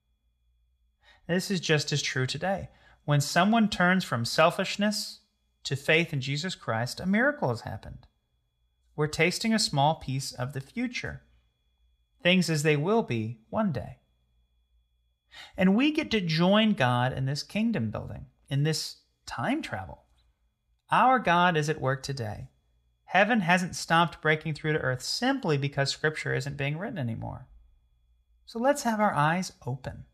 this is just as true today. When someone turns from selfishness to faith in Jesus Christ, a miracle has happened. We're tasting a small piece of the future, things as they will be one day. And we get to join God in this kingdom building in this time travel our god is at work today heaven hasn't stopped breaking through to earth simply because scripture isn't being written anymore so let's have our eyes open